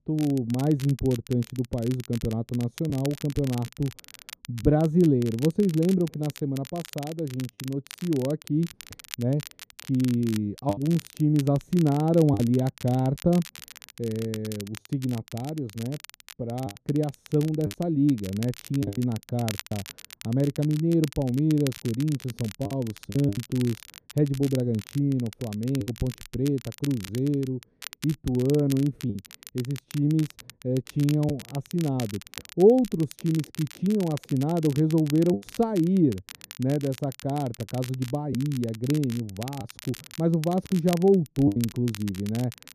mais importante do país, o campeonato nacional, o campeonato brasileiro. Vocês lembram que na semana passada a gente noticiou aqui né, que alguns times assinaram ali a carta, é, os signatários, né? Para a criação dessa liga, né? Tinha ali na carta América Mineiro, Palmeiras, Corinthians, São Paulo, Santos, Red Bull Bragantino, Flamengo, Ponte Preta, Cruzeiro. Ituano, enfim, esses times eh, tinham assinado. Outros times que tinham assinado resolveram sair, né, dessa carta. Caso de Bahia, Grêmio, Vasco. Mas o Vasco já voltou, inclusive, né?